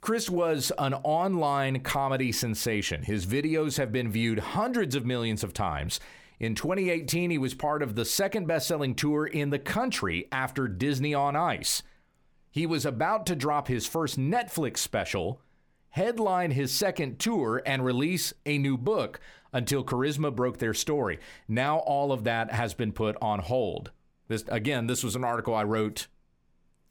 chris was an online comedy sensation his videos have been viewed hundreds of millions of times in 2018 he was part of the second best-selling tour in the country after disney on ice he was about to drop his first netflix special headline his second tour and release a new book until charisma broke their story now all of that has been put on hold this, again this was an article i wrote